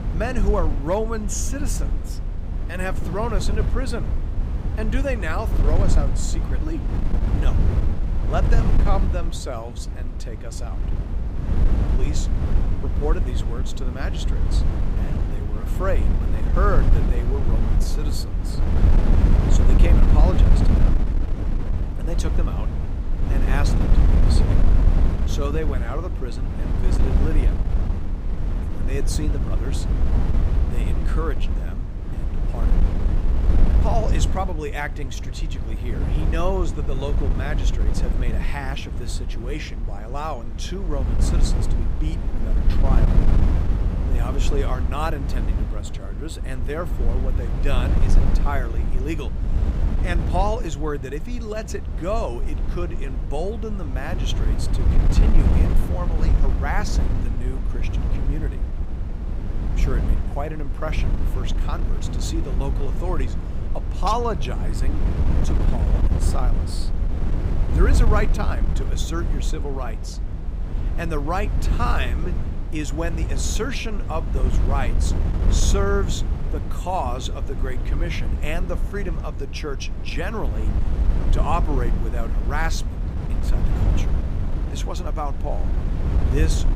men who are Roman citizens. And have thrown us into prison. And do they now throw us out secretly? No. Let them come themselves and take us out. The police reported these words to the magistrates, and they were afraid when they heard that they were Roman citizens. So they came and apologized to them. And they took them out and asked them to leave the city. So they went out of the prison and visited Lydia. And when they had seen the brothers, they encouraged them and departed. Paul is probably acting strategically here. He knows that the local magistrates have made a hash of this situation by allowing two Roman citizens to be beaten without a trial. They obviously are not intending to press charges, and therefore, what they've done is entirely illegal. And Paul is worried that if he lets it go, it could embolden the magistrates to continue informally harassing the new Christian community. I'm sure it made quite an impression on the first converts to see the local authorities apologizing to Paul and Silas. There is a right time to assert your civil rights. And the right time is when the assertion of those rights serves the cause of the great commission and the freedom of the church generally to operate without harassment inside the culture. This wasn't about Paul. This